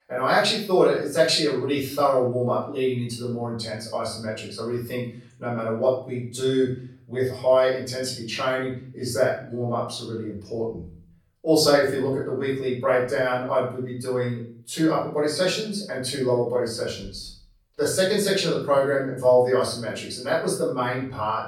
And I actually thought it's actually a really thorough warm-up leading into the more intense isometrics. I really think no matter what we do with high intensity training, is that warm-ups are really important. Also, if we look at the weekly breakdown, I'd be doing two upper body sessions and two lower body sessions. The second section of the program involved the isometrics, and that was the main part